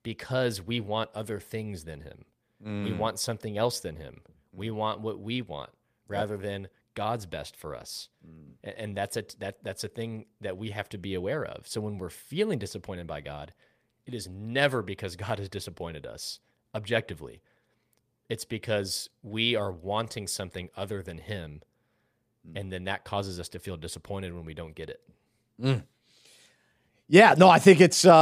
because we want other things than him mm. we want something else than him we want what we want rather mm-hmm. than God's best for us and that's a that that's a thing that we have to be aware of so when we're feeling disappointed by God it is never because God has disappointed us objectively it's because we are wanting something other than him and then that causes us to feel disappointed when we don't get it mm. yeah no I think it's